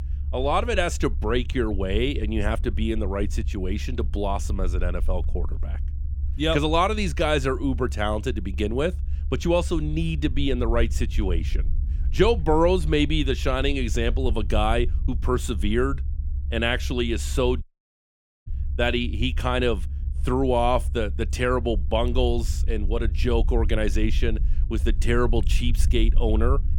A lot of it has to break your way and you have to be in the right situation to blossom as an NFL quarterback yeah because a lot of these guys are uber talented to begin with but you also need to be in the right situation joe burrows may be the shining example of a guy who persevered and actually is so that he, he kind of threw off the, the terrible bungles and what a joke organization with the terrible cheapskate owner